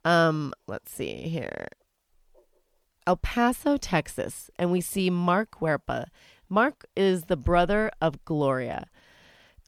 Um, let's see here. El Paso, Texas. And we see Mark Werpa. Mark is the brother of Gloria.